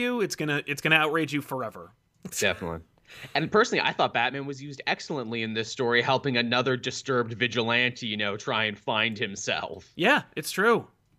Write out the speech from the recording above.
it's going to it's going to outrage you forever definitely and personally i thought batman was used excellently in this story helping another disturbed vigilante you know try and find himself yeah it's true